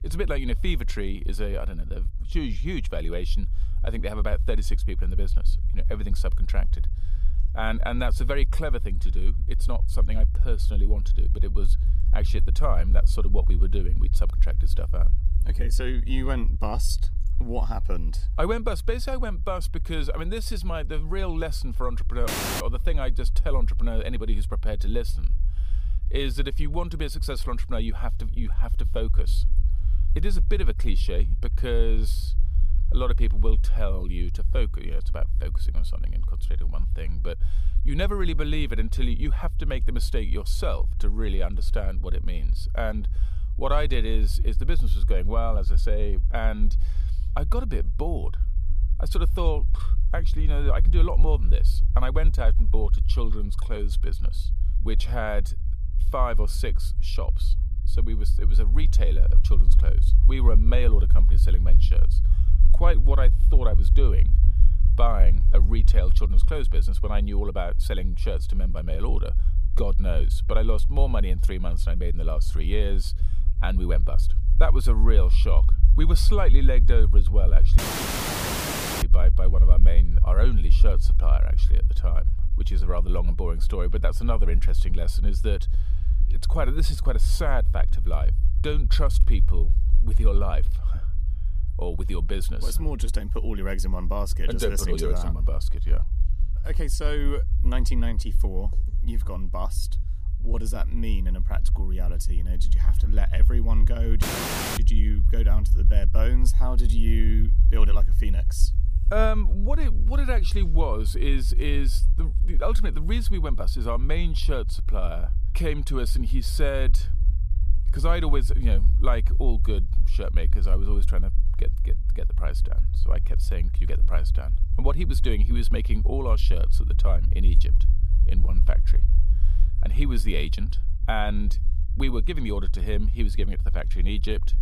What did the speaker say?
It's a bit like you know, Fever Tree is a I don't know, a huge huge valuation. I think they have about 36 people in the business. You know, everything's subcontracted, and and that's a very clever thing to do. It's not something I personally want to do, but it was. Actually, at the time, that's sort of what we were doing. We'd subcontracted stuff out, okay, so you went bust. What happened? I went bust basically, I went bust because I mean this is my the real lesson for entrepreneur or the thing I just tell entrepreneur, anybody who's prepared to listen is that if you want to be a successful entrepreneur, you have to you have to focus It is a bit of a cliche because a lot of people will tell you to focus you know, it's about focusing on something and concentrating on one thing but you never really believe it until you have to make the mistake yourself to really understand what it means and what i did is is the business was going well as i say and i got a bit bored i sort of thought actually you know i can do a lot more than this and i went out and bought a children's clothes business which had five or six shops so we was it was a retailer of children's clothes we were a mail order company selling men's shirts quite what i thought i was doing buying a retail children's clothes business when i knew all about selling shirts to men by mail order god knows but i lost more money in three months than i made in the last three years and we went bust that was a real shock we were slightly legged over as well actually by, by one of our main our only shirt supplier actually at the time which is a rather long and boring story but that's another interesting lesson is that it's quite a, this is quite a sad fact of life don't trust people with your life Or with your business, well, it's more just don't put all your eggs in one basket. And just don't put all your that. eggs in one basket. Yeah. Okay, so 1994, you've gone bust. What does that mean in a practical reality? You know, did you have to let everyone go? Did you go down to the bare bones? How did you build it like a phoenix? Um, what it what it actually was is is the, the ultimate. The reason we went bust is our main shirt supplier came to us and he said, because I'd always you know like all good shirt makers, I was always trying to. Get get get the price down. So I kept saying, Can you get the price down? And what he was doing, he was making all our shirts at the time in Egypt in one factory. And he was the agent. And we were giving the order to him, he was giving it to the factory in Egypt.